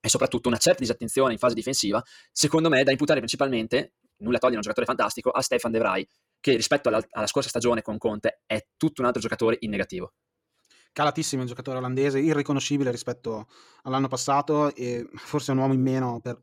e soprattutto una certa disattenzione in fase difensiva, secondo me, da imputare principalmente nulla toglie un giocatore fantastico a Stefan De Vray che rispetto alla scorsa stagione con Conte tutto un altro giocatore in negativo. Calatissimo il giocatore olandese, irriconoscibile rispetto all'anno passato e forse un uomo in meno per,